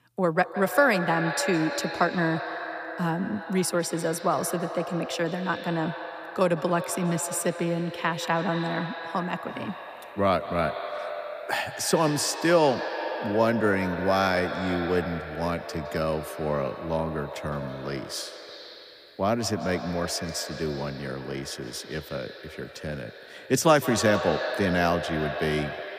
or re- referring them to to partner um, resources as well so that they can make sure they're not going to Go to Biloxi, Mississippi and cash out on their home equity. Right, right. So I'm still wondering why you wouldn't want to go for a longer term lease. Why does it make more sense to do one year leases if, a, if you're a tenant? It's like, for example, the analogy would be